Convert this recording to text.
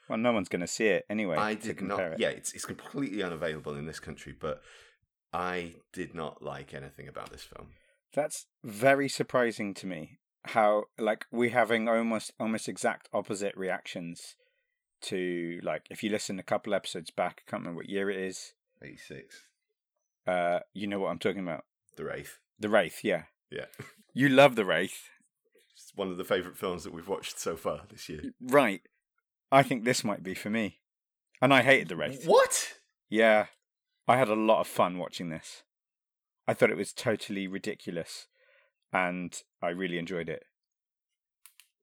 Well, no one's going to see it anyway. I did not. It. Yeah, it's it's completely unavailable in this country. But I did not like anything about this film. That's very surprising to me. How like we are having almost almost exact opposite reactions to like if you listen a couple episodes back, I can't remember what year it is. Eighty six. Uh, you know what I'm talking about? The Wraith. The Wraith. Yeah. Yeah. You love the Wraith. One of the favorite films that we've watched so far this year. Right, I think this might be for me, and I hated the rest. What? Yeah, I had a lot of fun watching this. I thought it was totally ridiculous, and I really enjoyed it.